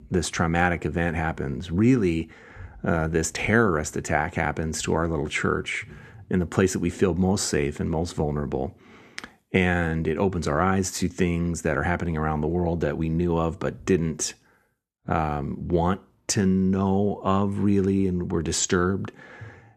this traumatic event happens, really. Uh, this terrorist attack happens to our little church in the place that we feel most safe and most vulnerable and it opens our eyes to things that are happening around the world that we knew of but didn't um, want to know of really and were disturbed